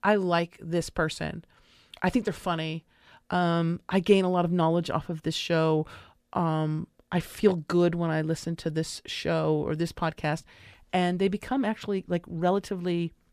i like this person i think they're funny um i gain a lot of knowledge off of this show um i feel good when i listen to this show or this podcast and they become actually like relatively